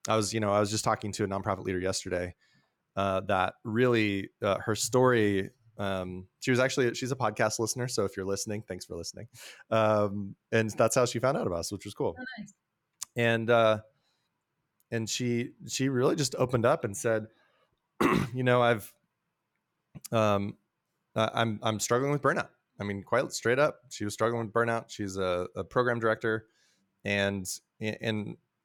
i was you know i was just talking to a nonprofit leader yesterday uh, that really uh, her story um, she was actually she's a podcast listener so if you're listening thanks for listening um, and that's how she found out about us which was cool oh, nice. and uh and she, she really just opened up and said, you know, I've, um, I'm, I'm struggling with burnout. i mean, quite straight up, she was struggling with burnout. she's a, a program director. And, and,